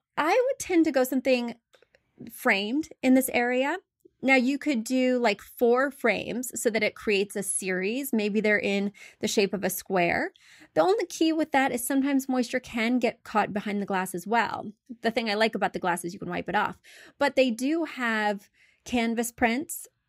I would tend to go something framed in this area. Now you could do like four frames so that it creates a series. Maybe they're in the shape of a square. The only key with that is sometimes moisture can get caught behind the glass as well. The thing I like about the glass is you can wipe it off, but they do have canvas prints